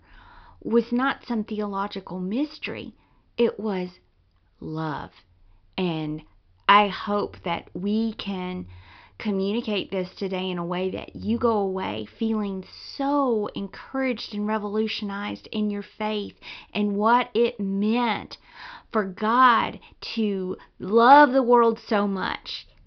was not some theological mystery, it was love. And I hope that we can communicate this today in a way that you go away feeling so encouraged and revolutionized in your faith and what it meant for God to love the world so much